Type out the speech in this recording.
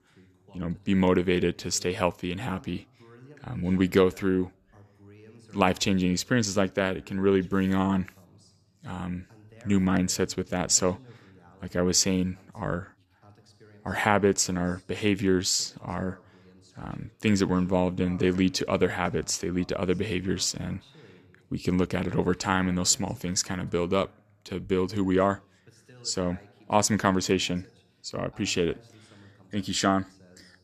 You know, be motivated to stay healthy and happy. Um, when we go through life-changing experiences like that, it can really bring on um, new mindsets. With that, so like I was saying, our our habits and our behaviors, our um, things that we're involved in, they lead to other habits, they lead to other behaviors, and we can look at it over time. And those small things kind of build up to build who we are. So awesome conversation. So I appreciate it. Thank you, Sean.